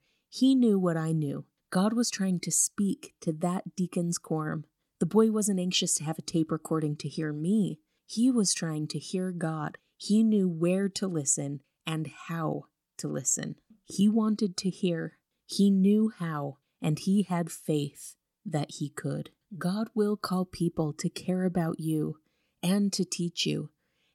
he knew what I knew. God was trying to speak to that deacon's quorum. The boy wasn't anxious to have a tape recording to hear me. He was trying to hear God. He knew where to listen and how to listen. He wanted to hear. He knew how, and he had faith that he could. God will call people to care about you and to teach you.